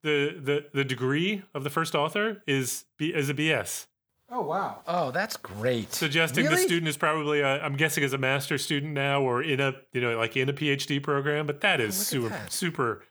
the, the, the, the degree of the first author is, is a bs oh wow oh that's great suggesting really? the student is probably a, i'm guessing as a master student now or in a you know like in a phd program but that oh, is super that. super